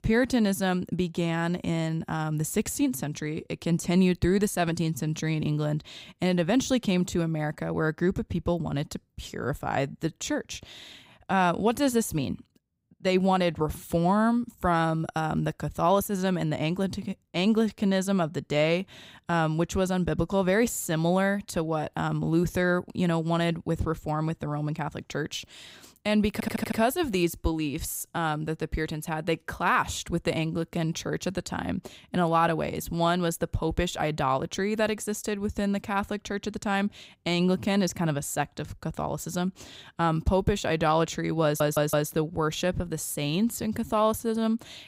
Puritanism began in um, the 16th century. It continued through the 17th century in England, and it eventually came to America, where a group of people wanted to purify the church. Uh, what does this mean? They wanted reform from um, the Catholicism and the Anglic- Anglicanism of the day, um, which was unbiblical. Very similar to what um, Luther, you know, wanted with reform with the Roman Catholic Church. And because of these beliefs um, that the Puritans had, they clashed with the Anglican Church at the time in a lot of ways. One was the popish idolatry that existed within the Catholic Church at the time. Anglican is kind of a sect of Catholicism. Um, popish idolatry was the worship of the saints in Catholicism,